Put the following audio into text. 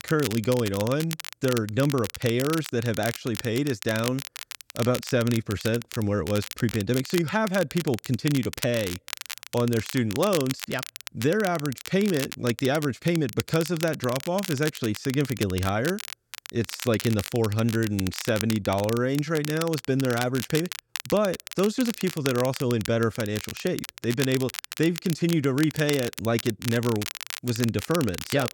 currently going on, their number of payers that have actually paid is down. About seventy percent from where it was pre-pandemic. So you have had people continue to pay on their student loans. Yeah, their average payment, like the average payment, because of that drop off, is actually significantly higher. It's like in the four hundred and seventy dollar range right now. Has been their average payment. But those are the people that are also in better financial shape. They've been able, they've continued to repay it like it never was in deferment. So yeah,